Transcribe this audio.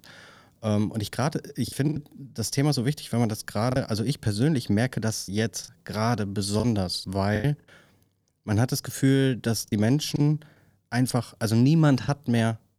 Ähm, und ich, grade, ich finde das Thema so wichtig, wenn man das gerade, also ich persönlich merke das jetzt gerade besonders, weil. Man hat das Gefühl, dass die Menschen einfach, also niemand hat mehr